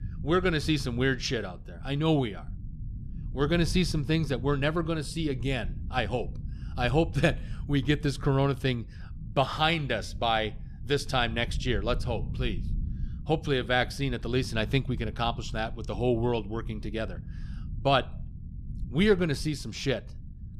We're going to see some weird shit out there. I know we are. We're going to see some things that we're never going to see again, I hope. I hope that we get this corona thing behind us by this time next year. Let's hope, please. Hopefully, a vaccine at the least. And I think we can accomplish that with the whole world working together. But we are going to see some shit.